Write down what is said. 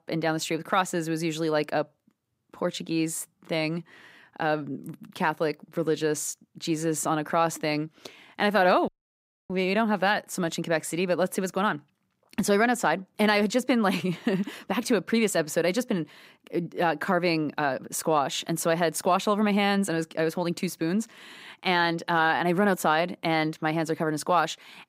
and down the street with crosses it was usually like a portuguese thing uh, Catholic religious Jesus on a cross thing. And I thought, oh, We don't have that so much in Quebec City, but let's see what's going on. And so I run outside and I had just been like, back to a previous episode, I'd just been uh, carving uh, squash. And so I had squash all over my hands and I was, I was holding two spoons. And, uh, and I run outside and my hands are covered in squash.